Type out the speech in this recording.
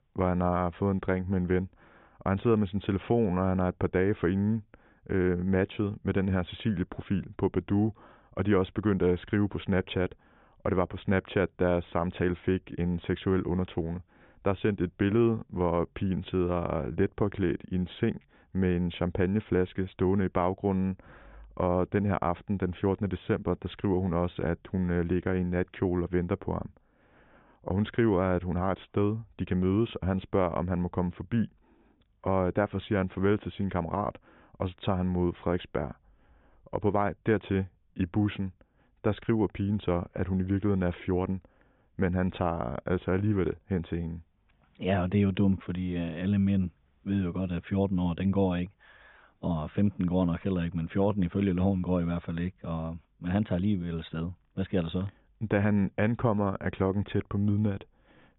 hvor han har fået en drink med en ven. Og han sidder med sin telefon, og han har et par dage for inden, øh, matchet med den her Cecilie-profil på Badoo. Og de er også begyndt at skrive på Snapchat og det var på Snapchat, der samtalen fik en seksuel undertone. Der er sendt et billede, hvor pigen sidder let påklædt i en seng med en champagneflaske stående i baggrunden. Og den her aften, den 14. december, der skriver hun også, at hun ligger i en natkjole og venter på ham. Og hun skriver, at hun har et sted, de kan mødes, og han spørger, om han må komme forbi. Og derfor siger han farvel til sin kammerat, og så tager han mod Frederiksberg. Og på vej dertil i bussen, der skriver pigen så, at hun i virkeligheden er 14, men han tager altså alligevel hen til hende. Ja, og det er jo dumt, fordi alle mænd ved jo godt, at 14 år, den går ikke. Og 15 går nok heller ikke, men 14 ifølge loven går i hvert fald ikke. Og, men han tager alligevel sted. Hvad sker der så? Da han ankommer, er klokken tæt på midnat.